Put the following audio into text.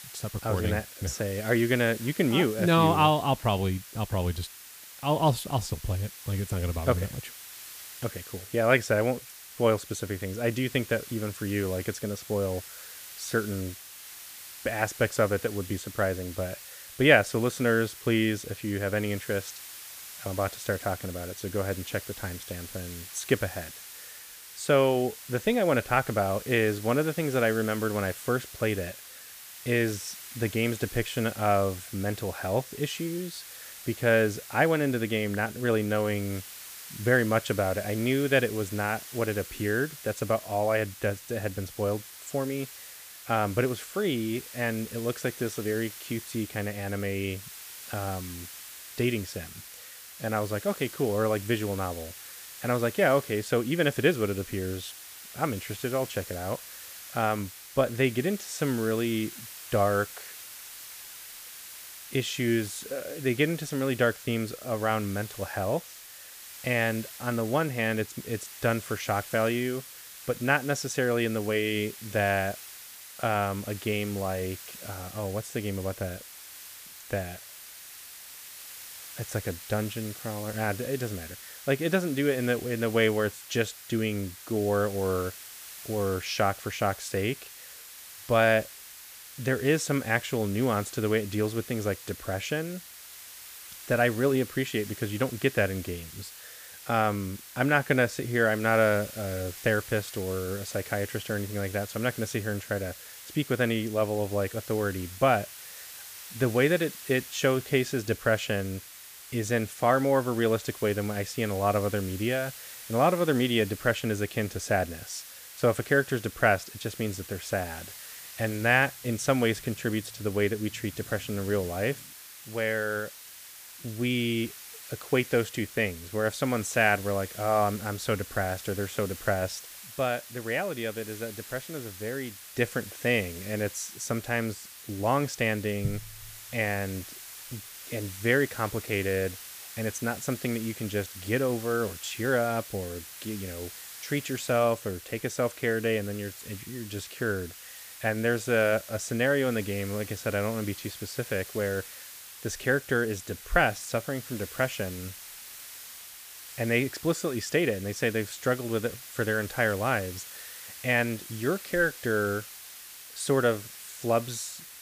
separate recording. I was gonna no. say, are you gonna? You can mute. Uh, no, I'll I'll probably I'll probably just I'll will I'll still play it. Like it's not gonna bother okay. me that much. Okay, cool. Yeah, like I said, I won't spoil specific things. I do think that even for you, like it's gonna spoil certain aspects of it that would be surprising. But but yeah, so listeners, please, if you have any interest, I'm about to start talking about it. So go ahead and check the timestamp and skip ahead. So the thing I want to talk about is one of the things that I remembered when I first played it is the game's depiction of mental health issues because I went into the game not really knowing very much about it. I knew that it was not what it appeared. That's about all I had that had been spoiled for me. Um, but it was free and it looks like this very cutesy kind of anime um, dating sim. And I was like, okay, cool, or like visual novel. And I was like, yeah, okay. So even if it is what it appears, I'm interested. I'll check it out. Um, but they get into some really dark issues. Uh, they get into some really dark themes around mental health. And on the one hand, it's it's done for shock value, but not necessarily in the way that um, a game like uh, oh, what's the game about that that. It's like a dungeon crawler. Nah, it doesn't matter. Like it doesn't do it in the in the way where it's just doing gore or or shock for shock's sake, but there is some actual nuance to the way it deals with things like depression that I really appreciate because you don't get that in games. Um, I'm not gonna sit here. I'm not a, a therapist or a psychiatrist or anything like that, so I'm not gonna sit here and try to speak with any level of like authority. But the way that it it showcases depression. Is in far more of a realistic way than what I see in a lot of other media. In a lot of other media, depression is akin to sadness. So if a character is depressed, it just means that they're sad, and that in some ways contributes to the way that we treat depression in real life, where we equate those two things. Where if someone's sad, we're like, "Oh, I'm, I'm so depressed," or they're so depressed. But the reality of it is that depression is a very different thing, and it's sometimes long standing, and and very complicated and it's not something that you can just get over or cheer up or you know treat yourself or take a self-care day and then you're, you're just cured and there's a, a scenario in the game like i said i don't want to be too specific where this character is depressed suffering from depression and they explicitly state it and they say they've struggled with it for their entire lives and your character sort of flubs